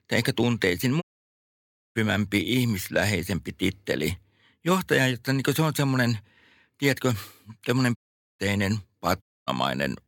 tai ehkä tunteisin. Mun lämpimämpi, ihmisläheisempi titteli. Johtaja, jotta niin se on semmoinen, tiedätkö, semmoinen perinteinen patruunamainen